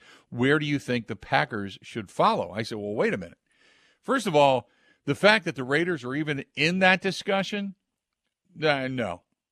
Where do you think the Packers should follow? I said, Well, wait a minute. First of all, the fact that the Raiders are even in that discussion, uh, no.